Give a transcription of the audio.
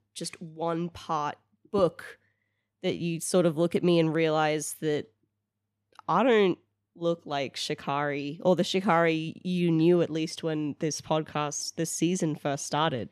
just one part book that you sort of look at me and realize that I don't look like shikari or the shikari you knew at least when this podcast this season first started